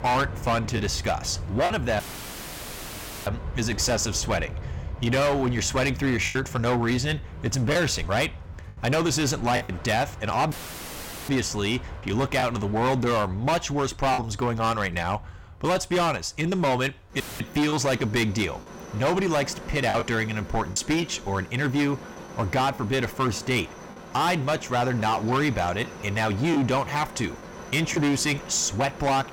aren't fun to discuss. One of them is excessive sweating. You know, when you're sweating through your shirt for no reason, it's embarrassing, right? I know this isn't life and death, and obviously, if you look out into the world, there are much worse problems going on right now. But let's be honest, in the moment, it feels like a big deal. Nobody likes to pit out during an important speech or an interview or, God forbid, a first date. I'd much rather not worry about it, and now you don't have to. Introducing Sweatblock